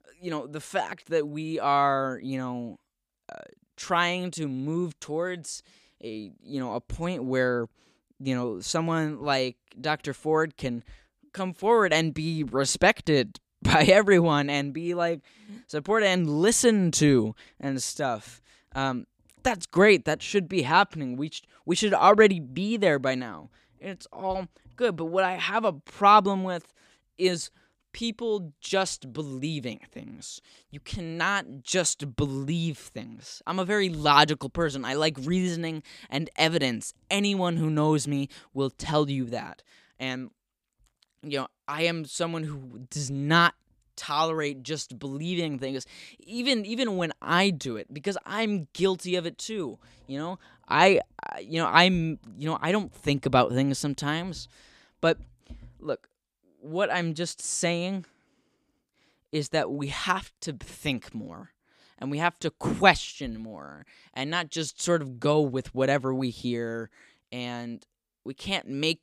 You know, the fact that we are, you know, uh, trying to move towards a, you know, a point where, you know, someone like Dr. Ford can come forward and be respected by everyone and be, like, mm-hmm. supported and listened to and stuff, um... That's great. That should be happening. We sh- we should already be there by now. It's all good, but what I have a problem with is people just believing things. You cannot just believe things. I'm a very logical person. I like reasoning and evidence. Anyone who knows me will tell you that. And you know, I am someone who does not tolerate just believing things even even when I do it because I'm guilty of it too you know I you know I'm you know I don't think about things sometimes but look what I'm just saying is that we have to think more and we have to question more and not just sort of go with whatever we hear and we can't